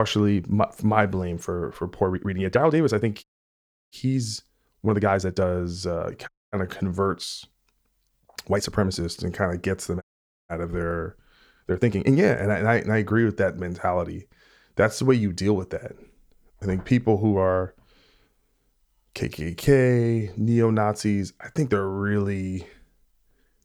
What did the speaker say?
my, my blame for for poor re- reading it. Daryl Davis, I think he's one of the guys that does uh, kind of converts. White supremacists and kind of gets them out of their, their thinking and yeah and I and I agree with that mentality. That's the way you deal with that. I think people who are, KKK neo Nazis, I think they're really,